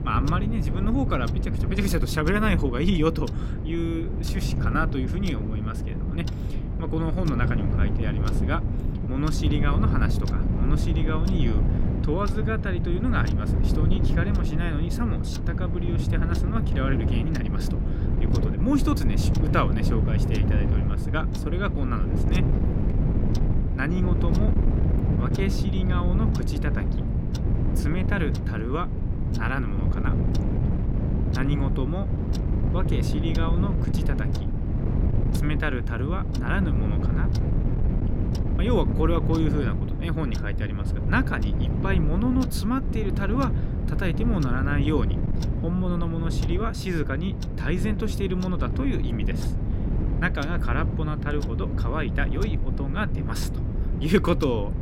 まあ、あんまりね自分の方からぺちゃくちゃぺちゃくちゃとしゃべらない方がいいよという趣旨かなというふうに思いますけれどもね、まあ、この本の中にも書いてありますが物知り顔の話とか物知り顔に言う問わず語りというのがあります。人に聞かれもしないのにさも知ったかぶりをして話すのは嫌われる原因になります。ということで、もう一つね、歌をね、紹介していただいておりますが、それがこんなのですね。何事も分け知り顔の口たたき、冷たるたるはならぬものかな。要は、これはこういうふうなことで、ね、本に書いてありますが、中にいっぱい物の詰まっている樽は叩いても鳴らないように、本物の物知りは静かに怠然としているものだという意味です。中が空っぽな樽ほど乾いた良い音が出ますということ